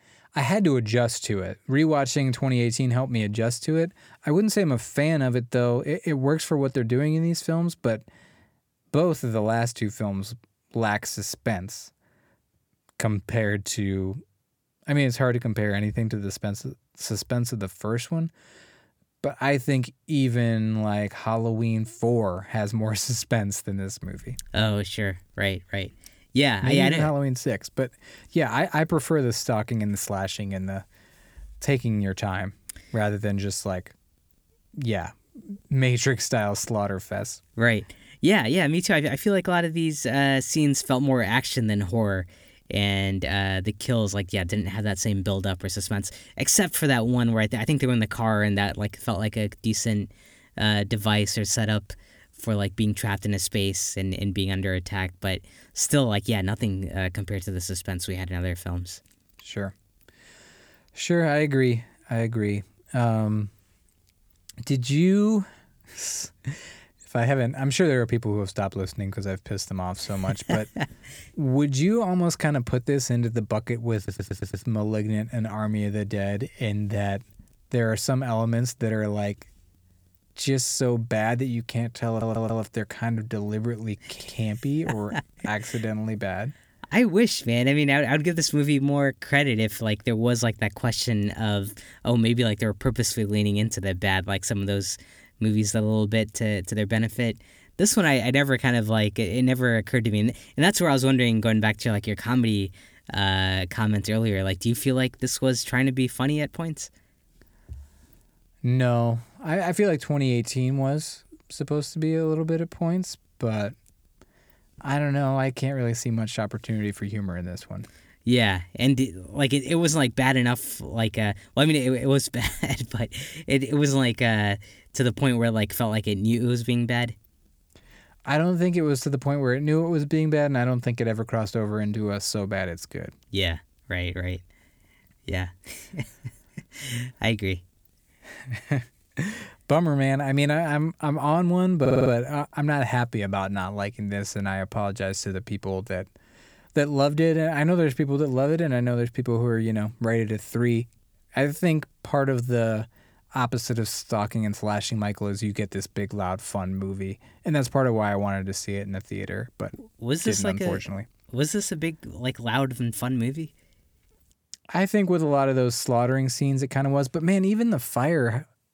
I, I had to adjust to it. Rewatching twenty eighteen helped me adjust to it. I wouldn't say I'm a fan of it though. It, it works for what they're doing in these films, but both of the last two films lack suspense. Compared to, I mean, it's hard to compare anything to the suspense, suspense of the first one, but I think even like Halloween 4 has more suspense than this movie. Oh, sure. Right, right. Yeah, Maybe I added Halloween 6. But yeah, I, I prefer the stalking and the slashing and the taking your time rather than just like, yeah, Matrix style Slaughter Fest. Right. Yeah, yeah, me too. I, I feel like a lot of these uh, scenes felt more action than horror. And uh, the kills, like yeah, didn't have that same build-up or suspense, except for that one where I, th- I think they were in the car, and that like felt like a decent uh, device or setup for like being trapped in a space and and being under attack. But still, like yeah, nothing uh, compared to the suspense we had in other films. Sure, sure, I agree. I agree. Um, did you? I haven't. I'm sure there are people who have stopped listening because I've pissed them off so much. But would you almost kind of put this into the bucket with Malignant and Army of the Dead in that there are some elements that are like just so bad that you can't tell if they're kind of deliberately campy or accidentally bad? I wish, man. I mean, I'd would, I would give this movie more credit if like there was like that question of, oh, maybe like they're purposefully leaning into the bad, like some of those movies that a little bit to to their benefit. This one, I, I never kind of like it, never occurred to me. And, and that's where I was wondering, going back to like your comedy uh, comments earlier, like, do you feel like this was trying to be funny at points? No. I, I feel like 2018 was supposed to be a little bit at points, but I don't know. I can't really see much opportunity for humor in this one. Yeah. And like, it, it wasn't like bad enough. Like, uh, well, I mean, it, it was bad, but it, it wasn't like uh, to the point where it like, felt like it knew it was being bad. I don't think it was to the point where it knew it was being bad, and I don't think it ever crossed over into us so bad it's good. Yeah. Right. Right. Yeah. I agree. Bummer, man. I mean, I, I'm I'm on one, but I, I'm not happy about not liking this, and I apologize to the people that that loved it. And I know there's people that love it, and I know there's people who are you know rated right a three. I think part of the. Opposite of stalking and flashing, Michael is you get this big, loud, fun movie, and that's part of why I wanted to see it in the theater. But was this like unfortunately. a was this a big like loud and fun movie? I think with a lot of those slaughtering scenes, it kind of was. But man, even the fire